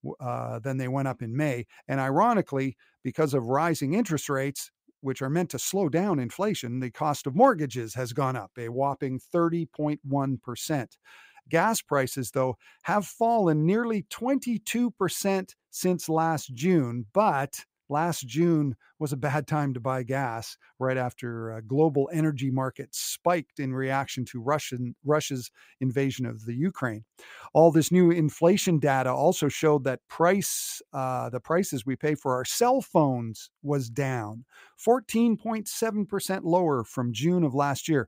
than they went up in May. And ironically, because of rising interest rates, which are meant to slow down inflation, the cost of mortgages has gone up a whopping 30.1%. Gas prices, though, have fallen nearly 22% since last June, but last june was a bad time to buy gas right after a global energy markets spiked in reaction to Russian, russia's invasion of the ukraine all this new inflation data also showed that price, uh, the prices we pay for our cell phones was down 14.7% lower from june of last year